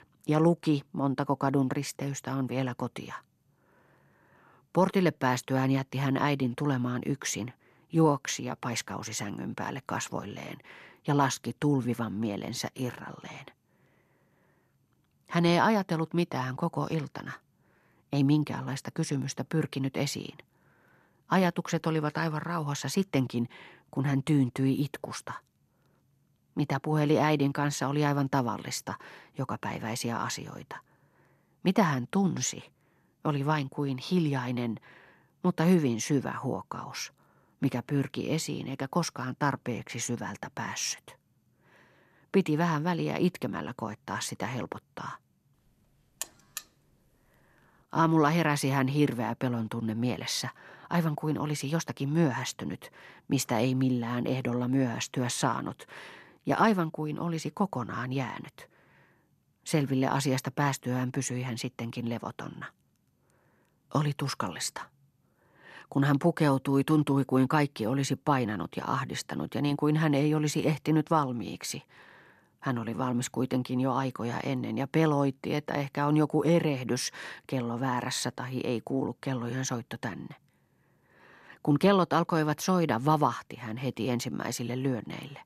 ja luki, montako kadun risteystä on vielä kotia. Portille päästyään jätti hän äidin tulemaan yksin, juoksi ja paiskausi sängyn päälle kasvoilleen ja laski tulvivan mielensä irralleen. Hän ei ajatellut mitään koko iltana, ei minkäänlaista kysymystä pyrkinyt esiin. Ajatukset olivat aivan rauhassa sittenkin, kun hän tyyntyi itkusta. Mitä puheli äidin kanssa oli aivan tavallista, joka päiväisiä asioita. Mitä hän tunsi, oli vain kuin hiljainen, mutta hyvin syvä huokaus, mikä pyrki esiin eikä koskaan tarpeeksi syvältä päässyt. Piti vähän väliä itkemällä koittaa sitä helpottaa. Aamulla heräsi hän hirveä pelon tunne mielessä, aivan kuin olisi jostakin myöhästynyt, mistä ei millään ehdolla myöhästyä saanut, ja aivan kuin olisi kokonaan jäänyt. Selville asiasta päästyään pysyi hän sittenkin levotonna. Oli tuskallista. Kun hän pukeutui, tuntui kuin kaikki olisi painanut ja ahdistanut, ja niin kuin hän ei olisi ehtinyt valmiiksi. Hän oli valmis kuitenkin jo aikoja ennen ja peloitti, että ehkä on joku erehdys kello väärässä tai ei kuulu kellojen soitto tänne. Kun kellot alkoivat soida, vavahti hän heti ensimmäisille lyönneille.